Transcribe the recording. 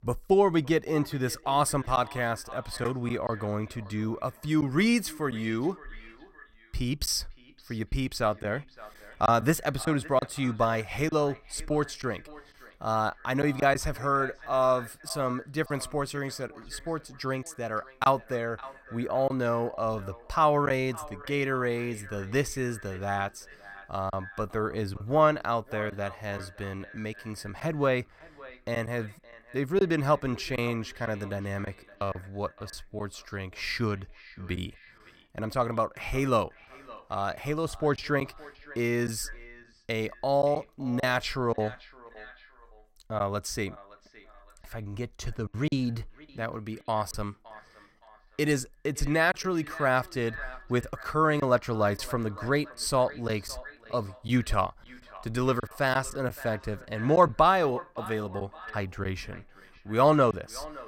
Before we get into this awesome podcast episode, we are going to do a few reads for you, peeps, for you peeps out there. Uh, this episode is brought to you by Halo Sports Drink. Uh, I know you guys have heard of some different sports drinks that sports drinks that are out there. We all know of the Powerades, the Gatorades, the this is, the that's. Uh, but there is one out there that has been making some headway and have they've really been helping change kind of the dynamic of what a sports drink should be. And I'm talking about Halo. Uh, Halo Sports Drink is a all natural. Uh, let's see, if I can get to the read, that would be awesome. It is it's naturally crafted with occurring electrolytes from the Great Salt Lakes of Utah, to deliver fast and effective and more bioavailable hydration. We all know this.